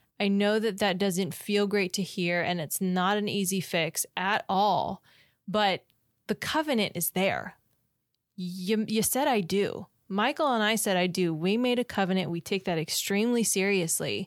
I know that that doesn't feel great to hear and it's not an easy fix at all, but the covenant is there. You, you said, I do. Michael and I said, I do. We made a covenant. We take that extremely seriously,